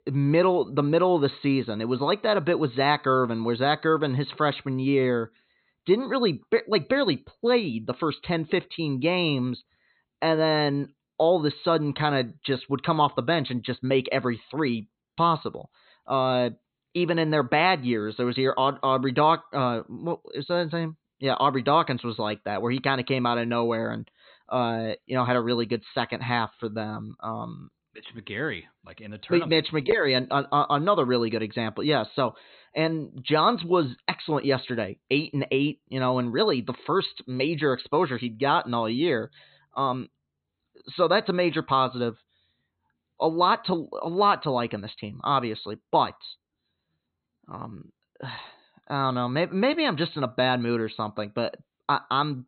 middle the middle of the season. It was like that a bit with Zach Irvin, where Zach Irvin, his freshman year, didn't really ba- like barely played the first 10, 15 games and then all of a sudden kind of just would come off the bench and just make every three possible uh even in their bad years there was here Aubrey doc Daw- uh what is that same yeah Aubrey Dawkins was like that where he kind of came out of nowhere and uh you know had a really good second half for them um Mitch McGarry, like in the tournament. Mitch McGarry and uh, another really good example yeah so and John's was excellent yesterday eight and eight you know and really the first major exposure he'd gotten all year um so that's a major positive. A lot to a lot to like in this team, obviously. But um, I don't know. Maybe, maybe I'm just in a bad mood or something. But I, I'm